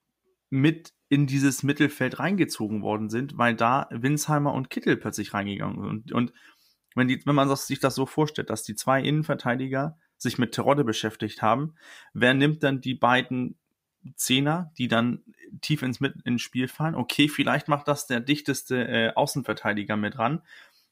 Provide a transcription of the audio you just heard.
mit in dieses Mittelfeld reingezogen worden sind, weil da Winsheimer und Kittel plötzlich reingegangen sind. Und, und wenn, die, wenn man sich das so vorstellt, dass die zwei Innenverteidiger sich mit Terodde beschäftigt haben. Wer nimmt dann die beiden Zehner, die dann tief ins, mit ins Spiel fallen? Okay, vielleicht macht das der dichteste äh, Außenverteidiger mit ran.